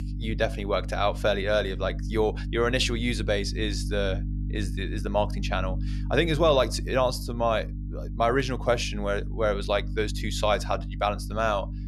you definitely worked it out fairly early. Of like your your initial user base is the is the, is the marketing channel. I think as well, like in answer to my my original question, where where it was like those two sides, how did you balance them out?